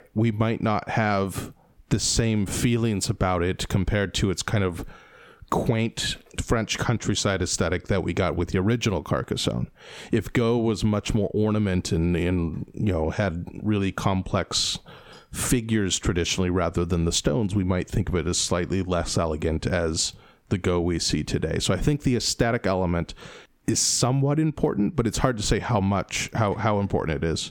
we might not have the same feelings about it compared to its kind of quaint French countryside aesthetic that we got with the original carcassonne. If Go was much more ornament and, and you know had really complex figures traditionally rather than the stones, we might think of it as slightly less elegant as the go we see today. So I think the aesthetic element is somewhat important, but it's hard to say how much how, how important it is.